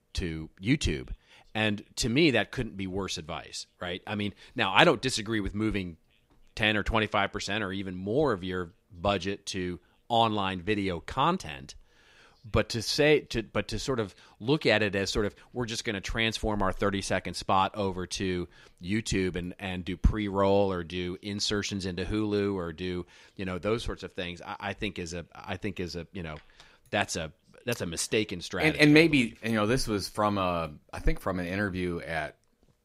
to YouTube. And to me, that couldn't be worse advice, right? I mean, now I don't disagree with moving ten or twenty five percent or even more of your budget to Online video content, but to say to but to sort of look at it as sort of we're just going to transform our thirty second spot over to YouTube and and do pre roll or do insertions into Hulu or do you know those sorts of things I, I think is a I think is a you know that's a that's a mistaken strategy and, and maybe and, you know this was from a I think from an interview at